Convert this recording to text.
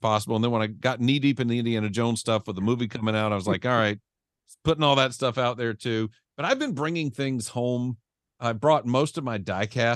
possible. And then when I got knee deep in the Indiana Jones stuff with the movie coming out, I was like, all right, putting all that stuff out there too. But I've been bringing things home. I brought most of my die